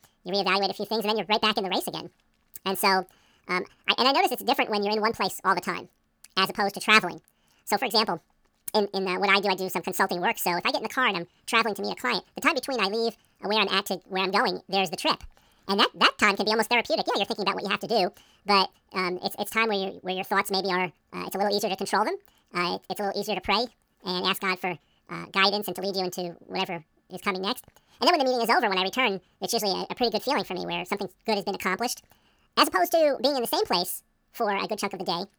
you reevaluate a few things and then you're right back in the race again. And so, um, I and I notice it's different when you're in one place all the time as opposed to traveling. So, for example, in in uh, what I do, I do some consulting work. So, if I get in the car and I'm traveling to meet a client, the time between I leave where I'm at to where I'm going there is the trip. And that, that time can be almost therapeutic. Yeah, you're thinking about what you have to do, but um, it's it's time where your where your thoughts maybe are. Uh, it's a little easier to control them. Uh, it, it's a little easier to pray and ask God for uh, guidance and to lead you into whatever is coming next. And then when the meeting is over, when I return, it's usually a, a pretty good feeling for me where something good has been accomplished. As opposed to being in the same place for a good chunk of the day,